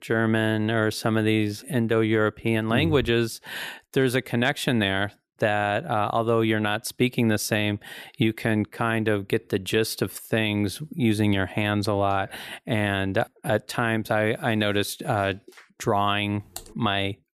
German or some of these Indo European languages, mm-hmm. there's a connection there that uh, although you're not speaking the same you can kind of get the gist of things using your hands a lot and at times i, I noticed uh, drawing my